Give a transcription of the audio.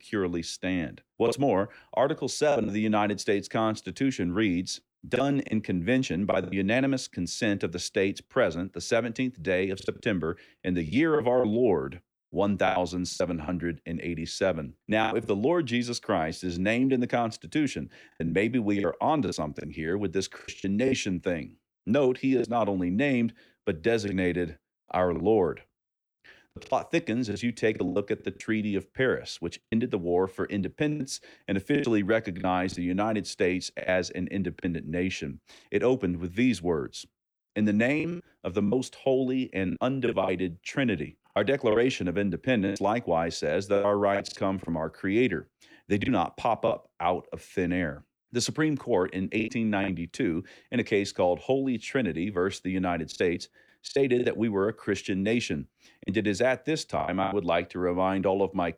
stand. What's more, Article 7 of the United States Constitution reads Done in convention by the unanimous consent of the states present the 17th day of September in the year of our Lord, 1787. Now, if the Lord Jesus Christ is named in the Constitution, then maybe we are onto something here with this Christian nation thing. Note, he is not only named, but designated our Lord. The plot thickens as you take a look at the Treaty of Paris, which ended the war for independence and officially recognized the United States as an independent nation. It opened with these words In the name of the most holy and undivided Trinity, our Declaration of Independence likewise says that our rights come from our Creator, they do not pop up out of thin air. The Supreme Court in 1892, in a case called Holy Trinity versus the United States, stated that we were a Christian nation. And it is at this time I would like to remind all of my